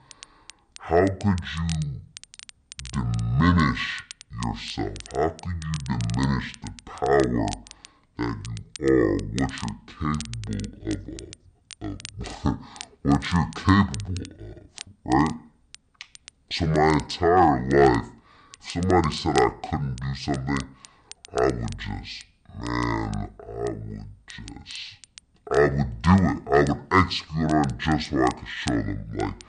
how could you diminish yourself how could you diminish the power that you are what you're capable of of, of what you're capable of right so my entire life if somebody said i couldn't do something i would just man i would just i would do it i would execute on it just so i could show them